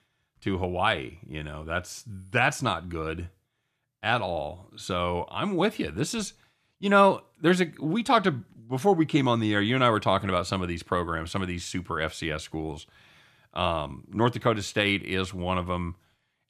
to hawaii you know that's that's not good at all so i'm with you this is you know there's a we talked to before we came on the air, you and I were talking about some of these programs, some of these super FCS schools. Um, North Dakota State is one of them.